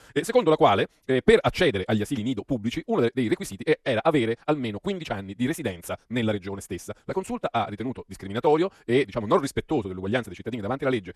eh, secondo la quale. Per accedere agli asili nido pubblici uno dei requisiti era avere almeno 15 anni di residenza nella regione stessa. La consulta ha ritenuto discriminatorio e diciamo, non rispettoso dell'uguaglianza dei cittadini davanti alla legge